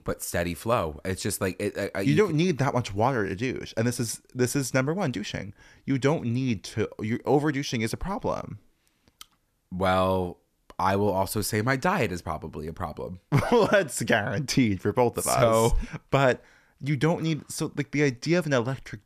but steady flow. It's just like it, uh, you, you don't can... need that much water to douche. And this is this is number one, douching. You don't need to your over douching is a problem. Well, I will also say my diet is probably a problem. well, that's guaranteed for both of so. us. But you don't need so like the idea of an electric